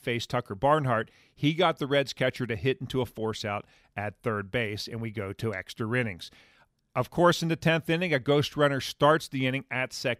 face tucker barnhart he got the reds catcher to hit into a force out at third base and we go to extra innings of course, in the 10th inning, a ghost runner starts the inning at